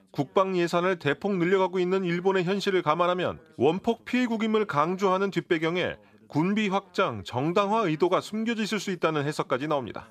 국방 예산을 대폭 늘려가고 있는 일본의 현실을 감안하면 원폭 피해국임을 강조하는 뒷배경에 군비 확장 정당화 의도가 숨겨질 수 있다는 해석까지 나옵니다.